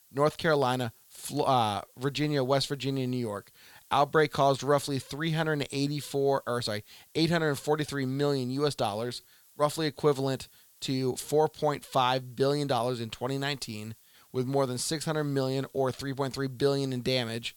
North Carolina, Fl- uh, Virginia, West Virginia, New York. Outbreak caused roughly 384, or sorry, 843 million U.S. dollars, roughly equivalent to 4.5 billion dollars in 2019. With more than 600 million or 3.3 billion in damage